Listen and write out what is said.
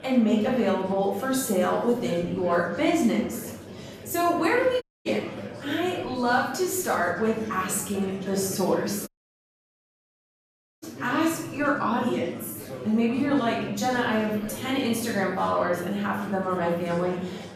and make available for sale within your business. So, where do we begin? I love to start with asking the source. ask your audience. And maybe you're like, Jenna, I have 10 Instagram followers and half of them are my family.